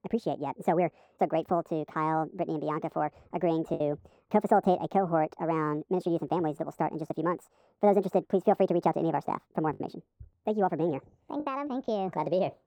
appreciate yet. So we're so grateful to Kyle, Brittany, and Bianca for agreeing to. Co facilitate a cohort around ministry youth and families that will start in just a few months. For those interested, please feel free to reach out to any of our staff for more information. Thank you all for being here. Thanks, Adam. Thank you. Glad to be here.